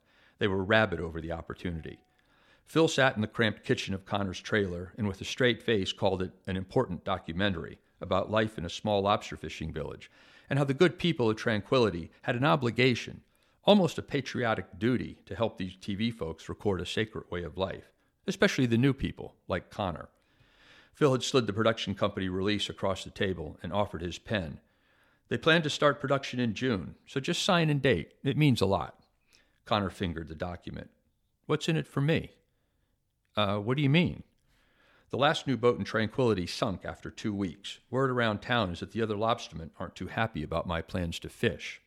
They were rabid over the opportunity. Phil sat in the cramped kitchen of Connor's trailer and, with a straight face, called it an important documentary about life in a small lobster fishing village and how the good people of Tranquility had an obligation. Almost a patriotic duty to help these TV folks record a sacred way of life, especially the new people, like Connor. Phil had slid the production company release across the table and offered his pen. They plan to start production in June, so just sign and date. It means a lot. Connor fingered the document. What's in it for me? Uh, what do you mean? The last new boat in Tranquility sunk after two weeks. Word around town is that the other lobstermen aren't too happy about my plans to fish.